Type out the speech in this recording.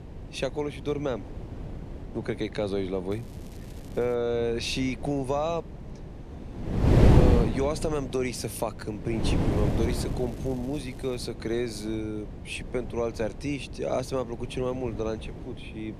și acolo și dormeam. Nu cred că e cazul aici la voi. Uh, și cumva... Eu asta mi-am dorit să fac în principiu Mi-am dorit să compun muzică Să creez și pentru alți artiști Asta mi-a plăcut cel mai mult de la început Și